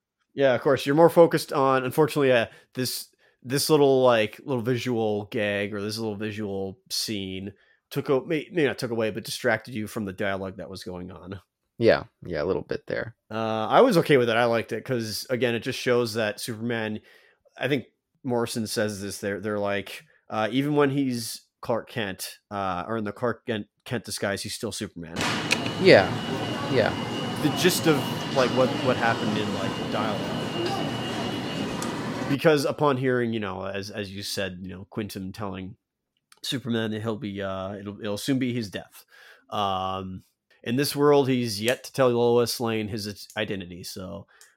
yeah, of course you're more focused on unfortunately uh, this this little like little visual gag or this little visual scene took away, may not took away but distracted you from the dialogue that was going on yeah yeah a little bit there uh, i was okay with it i liked it because again it just shows that superman i think morrison says this there they're like uh, even when he's clark kent uh, or in the clark kent disguise he's still superman yeah yeah the gist of like what what happened in like the dialogue is you know, he, because upon hearing, you know, as as you said, you know, Quintum telling Superman that he'll be, uh, it'll it'll soon be his death. Um, in this world, he's yet to tell Lois Lane his identity. So,